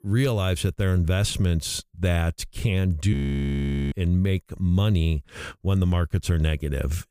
realize that they're investments that can do and make money when the markets are negative